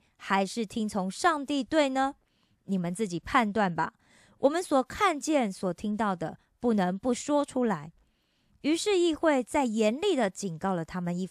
，还是听从上帝对呢？你们自己判断吧。我们所看见、所听到的，不能不说出来。于是议会再严厉地警告了他们一